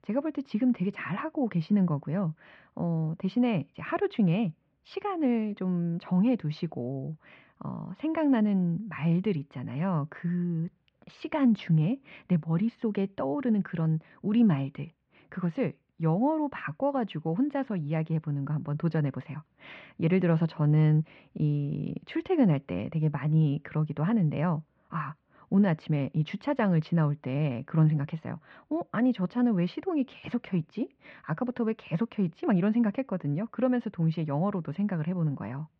제가 볼때 지금 되게 잘 하고 계시는 거고요. 어, 대신에 이제 하루 중에 시간을 좀 정해 두시고, 어, 생각나는 말들 있잖아요. 그, 시간 중에 내 머릿속에 떠오르는 그런 우리 말들. 그것을 영어로 바꿔가지고 혼자서 이야기해보는 거 한번 도전해보세요. 예를 들어서 저는 이 출퇴근할 때 되게 많이 그러기도 하는데요. 아, 오늘 아침에 이 주차장을 지나올 때 그런 생각했어요. 어? 아니, 저 차는 왜 시동이 계속 켜있지? 아까부터 왜 계속 켜있지? 막 이런 생각했거든요. 그러면서 동시에 영어로도 생각을 해보는 거예요.